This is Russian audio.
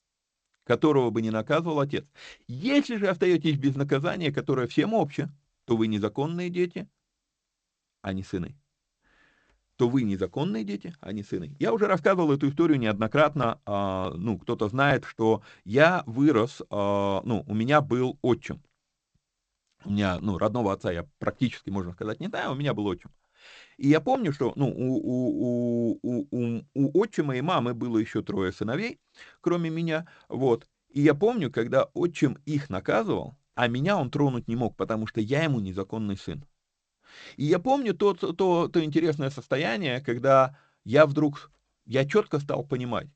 которого бы не наказывал отец. Если же остаетесь без наказания, которое всем общее, то вы незаконные дети, а не сыны что вы незаконные дети, а не сыны. Я уже рассказывал эту историю неоднократно. А, ну, кто-то знает, что я вырос. А, ну, у меня был отчим. У меня, ну, родного отца я практически, можно сказать, не знаю. У меня был отчим. И я помню, что, ну, у, у, у, у, у отчима и мамы было еще трое сыновей, кроме меня, вот. И я помню, когда отчим их наказывал, а меня он тронуть не мог, потому что я ему незаконный сын. И я помню тот, то, то интересное состояние, когда я вдруг я четко стал